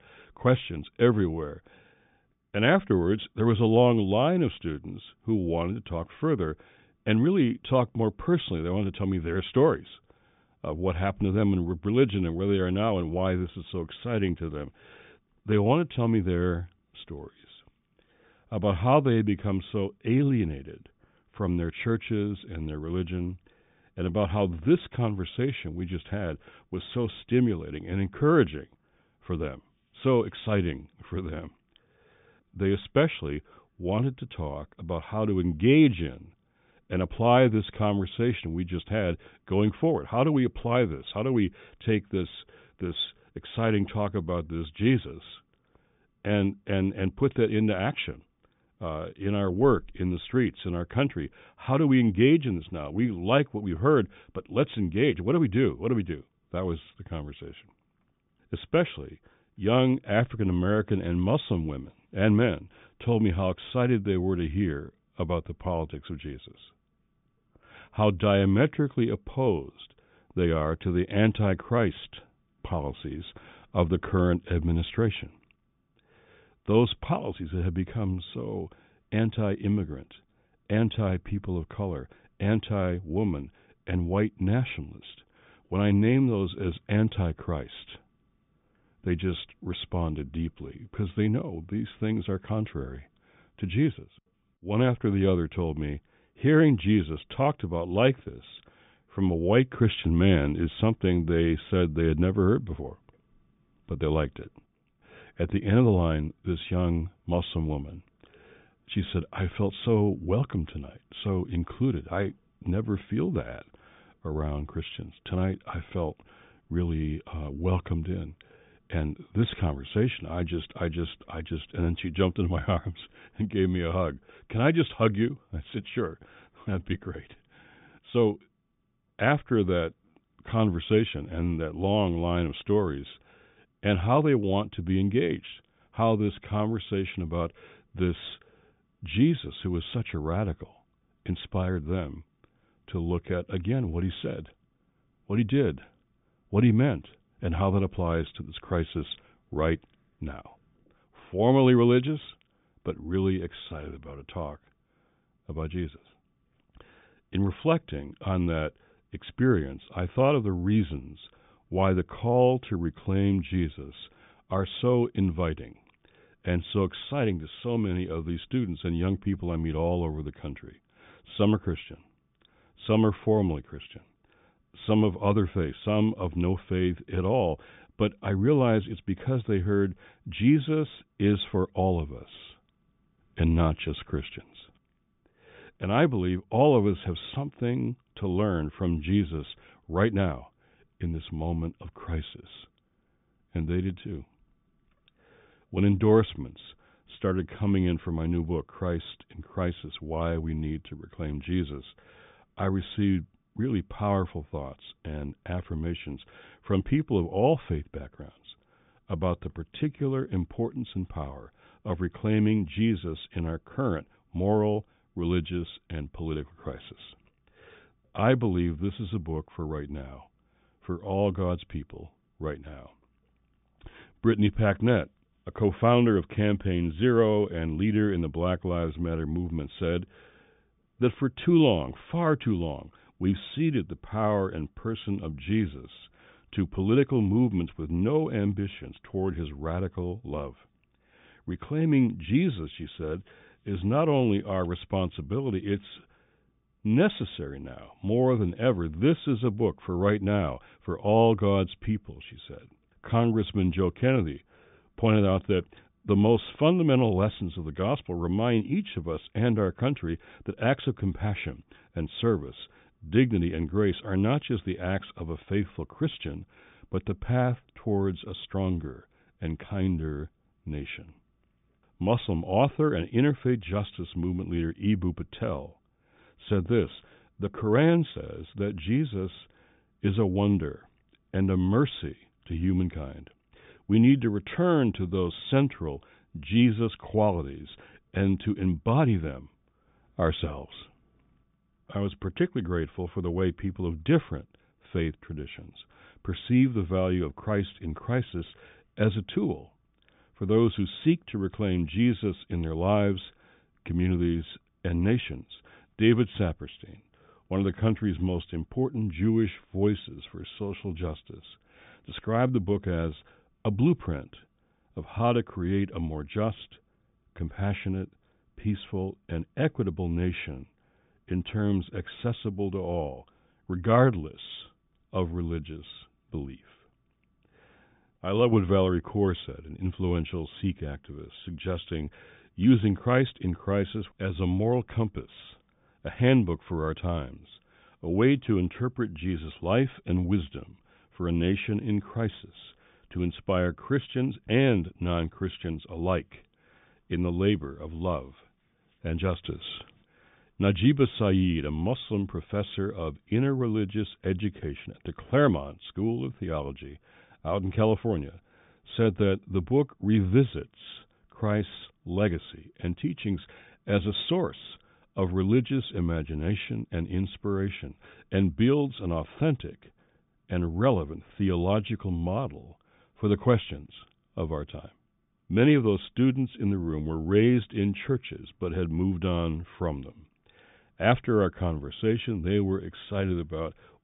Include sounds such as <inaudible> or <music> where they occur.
questions everywhere. And afterwards, there was a long line of students who wanted to talk further and really talk more personally. They wanted to tell me their stories of what happened to them in religion and where they are now and why this is so exciting to them. They wanted to tell me their stories about how they become so alienated from their churches and their religion. And about how this conversation we just had was so stimulating and encouraging for them, so exciting for them. They especially wanted to talk about how to engage in and apply this conversation we just had going forward. How do we apply this? How do we take this this exciting talk about this Jesus and and, and put that into action? Uh, in our work, in the streets, in our country. How do we engage in this now? We like what we've heard, but let's engage. What do we do? What do we do? That was the conversation. Especially young African American and Muslim women and men told me how excited they were to hear about the politics of Jesus, how diametrically opposed they are to the anti Christ policies of the current administration those policies that have become so anti immigrant anti people of color anti woman and white nationalist when i name those as anti christ. they just responded deeply cause they know these things are contrary to jesus one after the other told me hearing jesus talked about like this from a white christian man is something they said they had never heard before but they liked it. At the end of the line, this young Muslim woman, she said, "I felt so welcome tonight, so included. I never feel that around Christians. Tonight, I felt really uh, welcomed in. And this conversation, I just, I just, I just, and then she jumped into my arms and gave me a hug. Can I just hug you?" I said, "Sure, <laughs> that'd be great." So, after that conversation and that long line of stories. And how they want to be engaged, how this conversation about this Jesus, who was such a radical, inspired them to look at again what he said, what he did, what he meant, and how that applies to this crisis right now. Formerly religious, but really excited about a talk about Jesus. In reflecting on that experience, I thought of the reasons. Why the call to reclaim Jesus are so inviting and so exciting to so many of these students and young people I meet all over the country. Some are Christian, some are formally Christian, some of other faith, some of no faith at all, but I realize it's because they heard Jesus is for all of us and not just Christians. And I believe all of us have something to learn from Jesus right now. In this moment of crisis, and they did too. When endorsements started coming in for my new book, Christ in Crisis Why We Need to Reclaim Jesus, I received really powerful thoughts and affirmations from people of all faith backgrounds about the particular importance and power of reclaiming Jesus in our current moral, religious, and political crisis. I believe this is a book for right now. For all God's people, right now. Brittany Packnett, a co founder of Campaign Zero and leader in the Black Lives Matter movement, said, That for too long, far too long, we've ceded the power and person of Jesus to political movements with no ambitions toward his radical love. Reclaiming Jesus, she said, is not only our responsibility, it's necessary now more than ever this is a book for right now for all god's people she said. congressman joe kennedy pointed out that the most fundamental lessons of the gospel remind each of us and our country that acts of compassion and service dignity and grace are not just the acts of a faithful christian but the path towards a stronger and kinder nation muslim author and interfaith justice movement leader ibu patel said this the quran says that jesus is a wonder and a mercy to humankind we need to return to those central jesus qualities and to embody them ourselves i was particularly grateful for the way people of different faith traditions perceive the value of christ in crisis as a tool for those who seek to reclaim jesus in their lives communities and nations David Saperstein, one of the country's most important Jewish voices for social justice, described the book as a blueprint of how to create a more just, compassionate, peaceful, and equitable nation in terms accessible to all, regardless of religious belief. I love what Valerie Kaur said, an influential Sikh activist, suggesting using Christ in crisis as a moral compass a handbook for our times a way to interpret jesus life and wisdom for a nation in crisis to inspire christians and non-christians alike in the labor of love and justice najiba Saeed, a muslim professor of interreligious education at the claremont school of theology out in california said that the book revisits christ's legacy and teachings as a source of religious imagination and inspiration, and builds an authentic and relevant theological model for the questions of our time. Many of those students in the room were raised in churches but had moved on from them. After our conversation, they were excited about